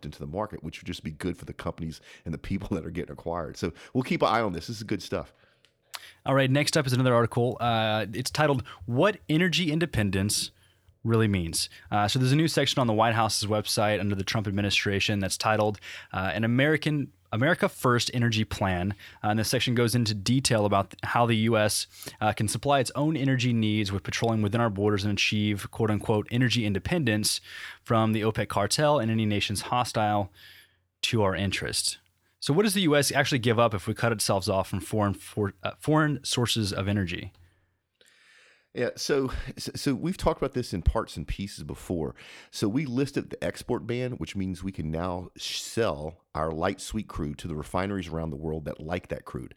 into the market, which would just be good for the companies and the people that are getting acquired. So we'll keep an eye on this. This is good stuff. All right. Next up is another article. Uh, it's titled, What Energy Independence? Really means. Uh, so, there's a new section on the White House's website under the Trump administration that's titled, uh, An American, America First Energy Plan. Uh, and this section goes into detail about th- how the U.S. Uh, can supply its own energy needs with patrolling within our borders and achieve, quote unquote, energy independence from the OPEC cartel and any nations hostile to our interests. So, what does the U.S. actually give up if we cut ourselves off from foreign, for- uh, foreign sources of energy? Yeah, so so we've talked about this in parts and pieces before. So we listed the export ban, which means we can now sell our light sweet crude to the refineries around the world that like that crude.